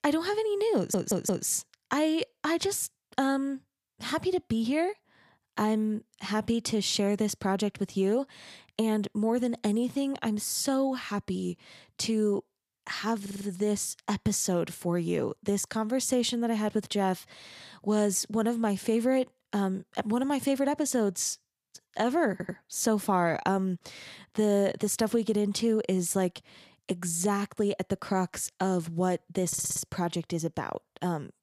i don't have any news i i just um happy to be here i'm happy to share this project with you and more than anything i'm so happy to have this episode for you. This conversation that I had with Jeff was one of my favorite, um, one of my favorite episodes ever so far. Um, the The stuff we get into is like exactly at the crux of what this project is about, um,